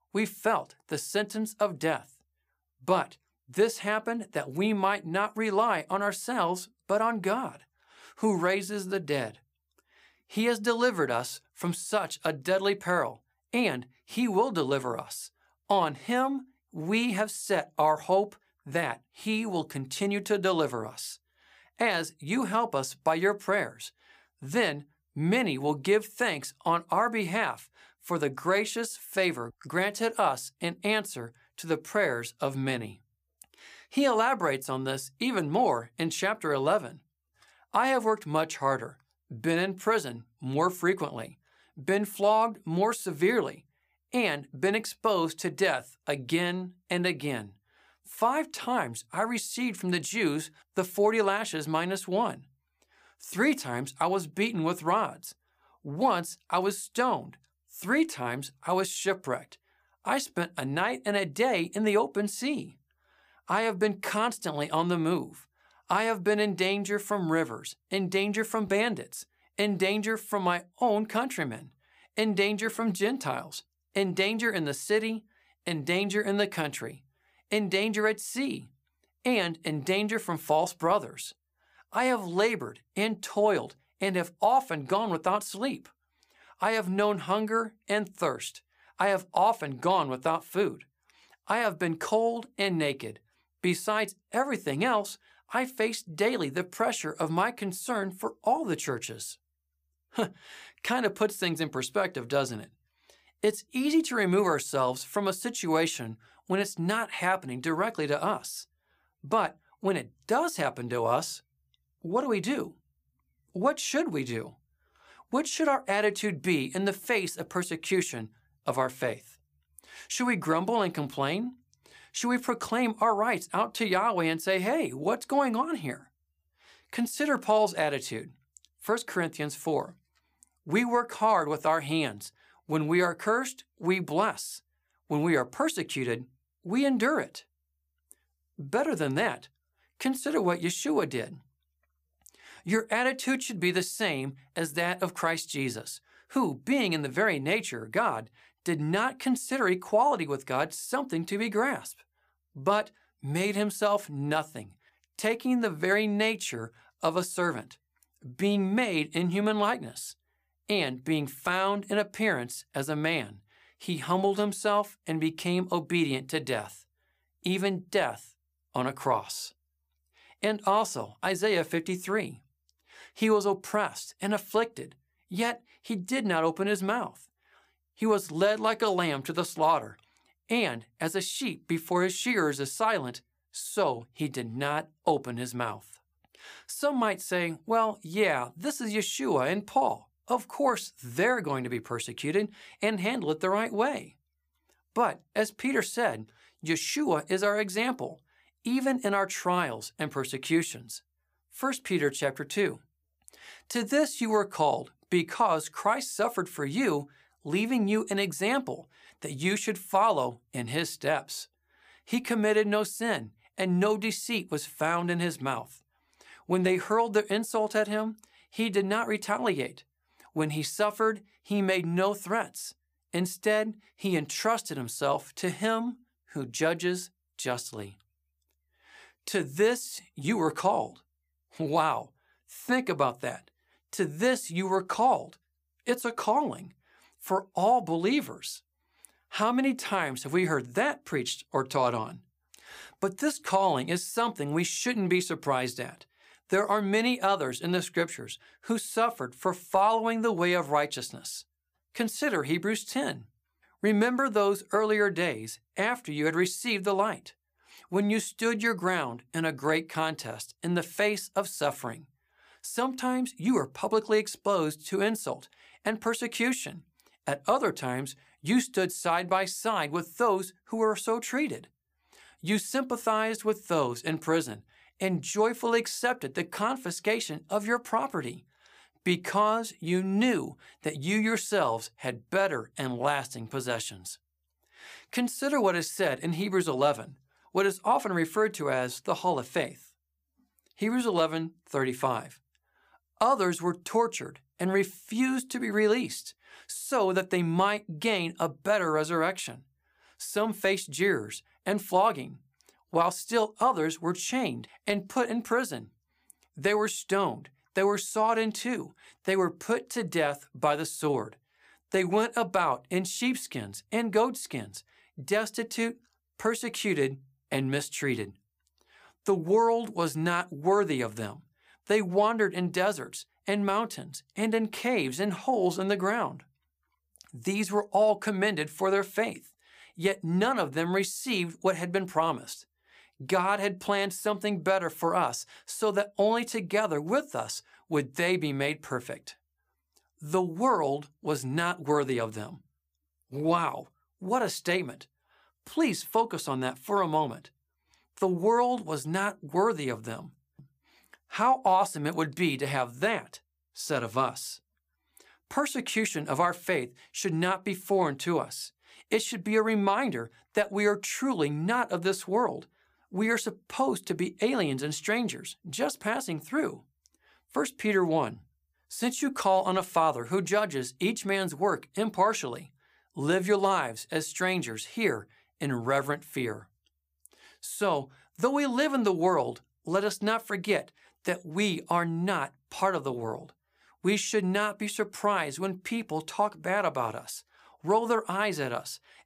we felt the sentence of death. But this happened that we might not rely on ourselves, but on God, who raises the dead. He has delivered us from such a deadly peril, and He will deliver us. On Him, we have set our hope that He will continue to deliver us. As you help us by your prayers, then Many will give thanks on our behalf for the gracious favor granted us in answer to the prayers of many. He elaborates on this even more in chapter 11. I have worked much harder, been in prison more frequently, been flogged more severely, and been exposed to death again and again. Five times I received from the Jews the 40 lashes minus one. Three times I was beaten with rods. Once I was stoned. Three times I was shipwrecked. I spent a night and a day in the open sea. I have been constantly on the move. I have been in danger from rivers, in danger from bandits, in danger from my own countrymen, in danger from Gentiles, in danger in the city, in danger in the country, in danger at sea, and in danger from false brothers. I have labored and toiled and have often gone without sleep. I have known hunger and thirst. I have often gone without food. I have been cold and naked. Besides everything else, I face daily the pressure of my concern for all the churches. kind of puts things in perspective, doesn't it? It's easy to remove ourselves from a situation when it's not happening directly to us. But when it does happen to us, what do we do? What should we do? What should our attitude be in the face of persecution of our faith? Should we grumble and complain? Should we proclaim our rights out to Yahweh and say, hey, what's going on here? Consider Paul's attitude, 1 Corinthians 4. We work hard with our hands. When we are cursed, we bless. When we are persecuted, we endure it. Better than that, consider what Yeshua did. Your attitude should be the same as that of Christ Jesus, who, being in the very nature of God, did not consider equality with God something to be grasped, but made himself nothing, taking the very nature of a servant, being made in human likeness, and being found in appearance as a man, he humbled himself and became obedient to death, even death on a cross. And also, Isaiah 53, he was oppressed and afflicted yet he did not open his mouth he was led like a lamb to the slaughter and as a sheep before his shearers is silent so he did not open his mouth some might say well yeah this is yeshua and paul of course they're going to be persecuted and handle it the right way but as peter said yeshua is our example even in our trials and persecutions 1 peter chapter 2 to this you were called because Christ suffered for you leaving you an example that you should follow in his steps he committed no sin and no deceit was found in his mouth when they hurled their insult at him he did not retaliate when he suffered he made no threats instead he entrusted himself to him who judges justly to this you were called wow Think about that. To this you were called. It's a calling for all believers. How many times have we heard that preached or taught on? But this calling is something we shouldn't be surprised at. There are many others in the scriptures who suffered for following the way of righteousness. Consider Hebrews 10. Remember those earlier days after you had received the light, when you stood your ground in a great contest in the face of suffering. Sometimes you were publicly exposed to insult and persecution. At other times, you stood side by side with those who were so treated. You sympathized with those in prison and joyfully accepted the confiscation of your property because you knew that you yourselves had better and lasting possessions. Consider what is said in Hebrews 11, what is often referred to as the Hall of Faith. Hebrews 11, 35 others were tortured and refused to be released so that they might gain a better resurrection some faced jeers and flogging while still others were chained and put in prison they were stoned they were sawed in two they were put to death by the sword they went about in sheepskins and goatskins destitute persecuted and mistreated the world was not worthy of them they wandered in deserts and mountains and in caves and holes in the ground. These were all commended for their faith, yet none of them received what had been promised. God had planned something better for us so that only together with us would they be made perfect. The world was not worthy of them. Wow. What a statement. Please focus on that for a moment. The world was not worthy of them. How awesome it would be to have that said of us. Persecution of our faith should not be foreign to us. It should be a reminder that we are truly not of this world. We are supposed to be aliens and strangers, just passing through. 1 Peter 1 Since you call on a Father who judges each man's work impartially, live your lives as strangers here in reverent fear. So, though we live in the world, let us not forget. That we are not part of the world. We should not be surprised when people talk bad about us, roll their eyes at us,